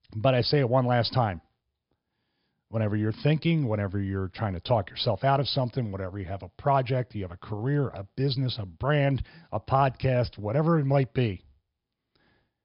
But I say it one last time. Whenever you're thinking, whenever you're trying to talk yourself out of something, whatever you have a project, you have a career, a business, a brand, a podcast, whatever it might be,